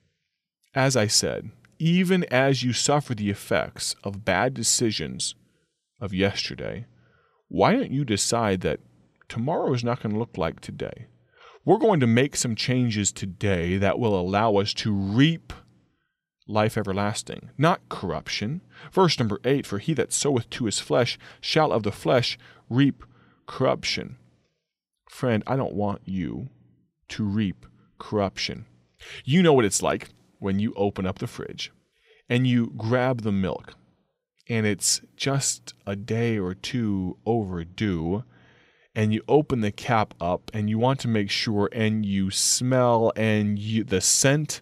As I said, even as you suffer the effects of bad decisions of yesterday, why don't you decide that tomorrow is not going to look like today? We're going to make some changes today that will allow us to reap life everlasting, not corruption. Verse number 8: For he that soweth to his flesh shall of the flesh reap corruption. Friend, I don't want you to reap corruption. You know what it's like. When you open up the fridge and you grab the milk and it's just a day or two overdue, and you open the cap up and you want to make sure and you smell and you, the scent